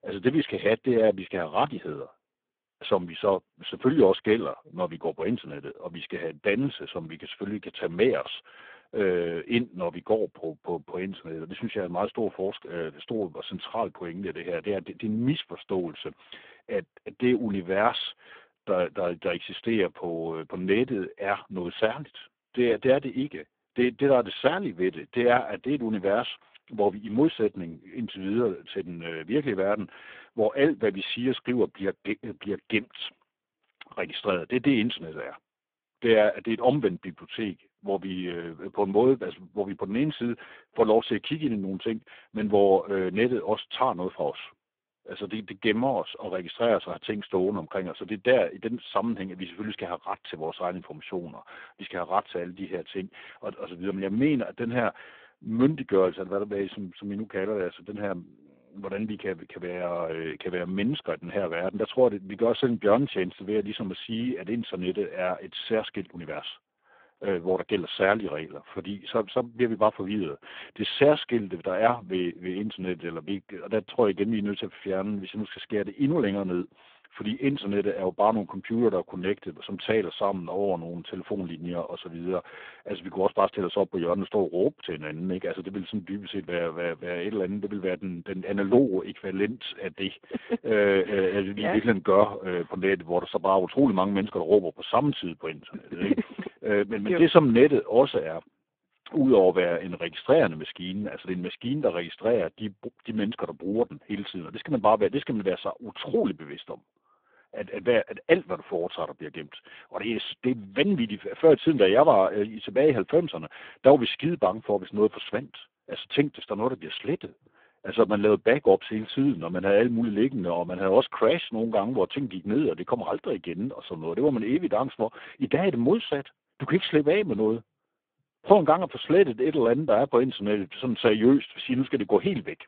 Altså det, vi skal have, det er, at vi skal have rettigheder. Som vi så selvfølgelig også gælder, når vi går på internettet, og vi skal have en dannelse, som vi selvfølgelig kan tage med os øh, ind, når vi går på, på, på internettet. Og det synes jeg er en meget stor, forsk-, stor og central pointe af det her. Det er, at det er en misforståelse, at det univers, der, der, der eksisterer på, på nettet, er noget særligt. Det er det, er det ikke det der er det særlige ved det, det er at det er et univers, hvor vi i modsætning indtil videre til den virkelige verden, hvor alt hvad vi siger og skriver bliver bliver gemt registreret. Det er det internettet er. Det er at det er et omvendt bibliotek, hvor vi på en måde, altså, hvor vi på den ene side får lov til at kigge ind i nogle ting, men hvor nettet også tager noget fra os. Altså det, det gemmer os og registrerer os og har ting stående omkring os. Så det er der i den sammenhæng, at vi selvfølgelig skal have ret til vores egen informationer. Vi skal have ret til alle de her ting osv. Og, og Men jeg mener, at den her myndiggørelse, eller hvad, hvad, hvad, som, som I nu kalder det, altså den her, hvordan vi kan, kan, være, kan være mennesker i den her verden, der tror jeg, at vi gør selv en bjørntjeneste ved at, ligesom at sige, at internettet er et særskilt univers hvor der gælder særlige regler. Fordi så, så bliver vi bare forvirret. Det særskilte, der er ved, ved internet, eller ved, og der tror jeg igen, vi er nødt til at fjerne, hvis jeg nu skal skære det endnu længere ned, fordi internettet er jo bare nogle computer, der er connectet, som taler sammen over nogle telefonlinjer og så videre. Altså, vi kunne også bare stille os op på hjørnet og stå og råbe til hinanden, ikke? Altså, det ville sådan dybest set være, være, være et eller andet. Det vil være den, den analoge ekvivalent af det, øh, vi ja. virkelig gør øh, på nettet, hvor der så bare er utrolig mange mennesker, der råber på samme tid på internettet, øh, Men, men det, som nettet også er, Udover at være en registrerende maskine, altså det er en maskine, der registrerer de, de, mennesker, der bruger den hele tiden, og det skal man bare være, det skal man være så utrolig bevidst om at, at, alt, hvad du foretager, der bliver gemt. Og det er, det vanvittigt. Før i tiden, da jeg var tilbage i 90'erne, der var vi skide bange for, hvis noget forsvandt. Altså tænkte, hvis der noget, der bliver slettet. Altså, man lavede backups hele tiden, og man havde alt muligt liggende, og man havde også crash nogle gange, hvor ting gik ned, og det kommer aldrig igen, og sådan noget. Det var man evigt angst for. I dag er det modsat. Du kan ikke slippe af med noget. Prøv en gang at få slettet et eller andet, der er på internettet, sådan seriøst, for at sige, at nu skal det gå helt væk.